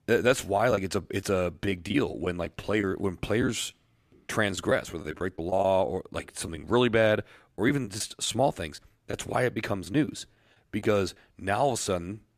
th- that's why like it's a, it's a big deal when like, player when players transgress, whether they break the law or like something really bad or even just small things, that's why it becomes news because now all of a sudden